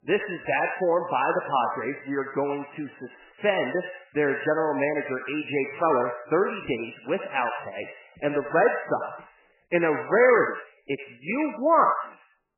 This is bad form by the Padres. We are going to suspend their general manager, AJ Preller, 30 days without pay. And the Red Sox, in a rarity, if you want,